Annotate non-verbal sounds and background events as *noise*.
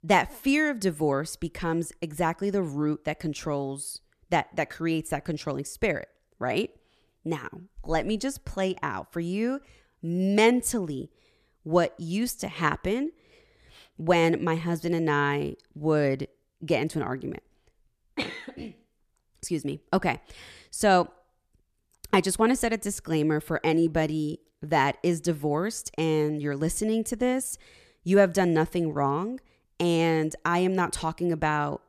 that fear of divorce becomes exactly the root that controls that that creates that controlling spirit, right? Now, let me just play out for you mentally what used to happen when my husband and I would get into an argument. *coughs* Excuse me. Okay. So, I just want to set a disclaimer for anybody that is divorced and you're listening to this, you have done nothing wrong. And I am not talking about